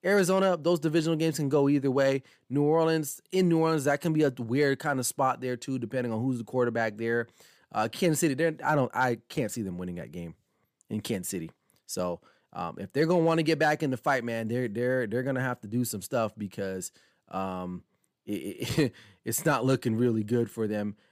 Arizona, those divisional games can go either way. New Orleans, in New Orleans, that can be a weird kind of spot there too, depending on who's the quarterback there. Uh, Kansas City, I don't, I can't see them winning that game in Kansas City. So um, if they're going to want to get back in the fight, man, they're they're they're going to have to do some stuff because um, it, it, it's not looking really good for them